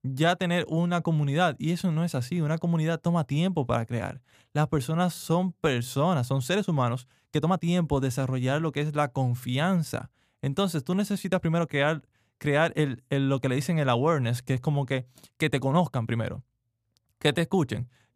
ya tener una comunidad. Y eso no es así. Una comunidad toma tiempo para crear. Las personas son personas, son seres humanos que toma tiempo de desarrollar lo que es la confianza. Entonces, tú necesitas primero crear, crear el, el, lo que le dicen el awareness, que es como que, que te conozcan primero, que te escuchen.